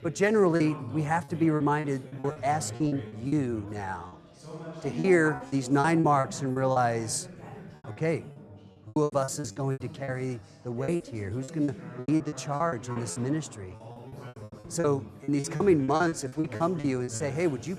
But generally, we have to be reminded we're asking you now to hear these nine marks and realize okay, who of us is going to carry the weight here? Who's going to lead the charge in this ministry? So, in these coming months, if we come to you and say, hey, would you